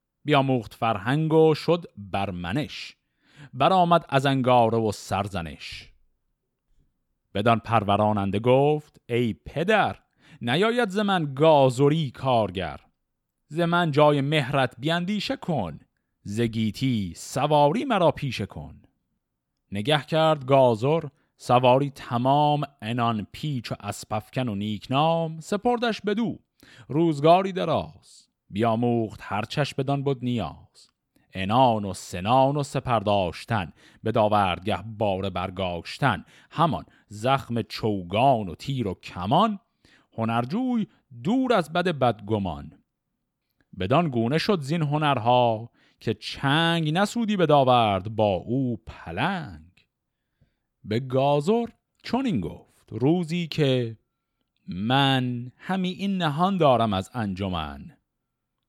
بیا مخت فرهنگ و شد برمنش. بر آمد از انگاره و سرزنش. بدان پروراننده گفت ای پدر نیاید ز من گازوری کارگر. ز من جای مهرت بیندیشه کن. ز گیتی سواری مرا پیشه کن. نگه کرد گازور، سواری تمام انان پیچ و اسپفکن و نیکنام سپردش بدو روزگاری دراز بیاموخت هرچش بدان بود نیاز انان و سنان و سپرداشتن به داوردگه بار برگاشتن همان زخم چوگان و تیر و کمان هنرجوی دور از بد بدگمان بدان گونه شد زین هنرها که چنگ نسودی به داورد با او پلنگ به گازر چون این گفت روزی که من همی این نهان دارم از انجمن